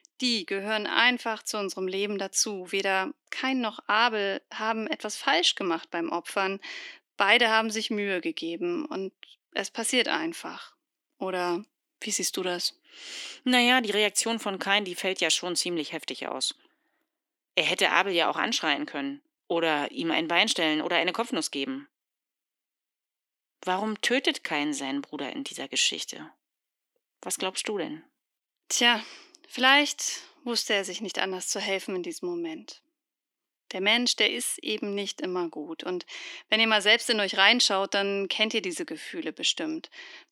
die gehören einfach zu unserem Leben dazu. Weder Kain noch Abel haben etwas falsch gemacht beim Opfern. Beide haben sich Mühe gegeben und es passiert einfach. Oder wie siehst du das? Naja, die Reaktion von Kain, die fällt ja schon ziemlich heftig aus. Er hätte Abel ja auch anschreien können oder ihm ein Bein stellen oder eine Kopfnuss geben. Warum tötet Kain seinen Bruder in dieser Geschichte? Was glaubst du denn? Tja. Vielleicht wusste er sich nicht anders zu helfen in diesem Moment. Der Mensch, der ist eben nicht immer gut. Und wenn ihr mal selbst in euch reinschaut, dann kennt ihr diese Gefühle bestimmt.